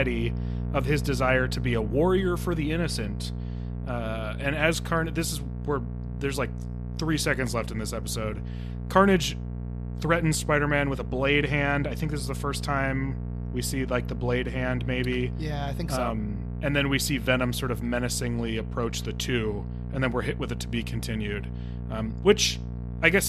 of his desire to be a warrior for the innocent. Uh, and as carnage this is where there's like three seconds left in this episode, carnage, threatens Spider-Man with a blade hand. I think this is the first time we see like the blade hand maybe. Yeah, I think so. Um and then we see Venom sort of menacingly approach the two and then we're hit with it to be continued. Um which I guess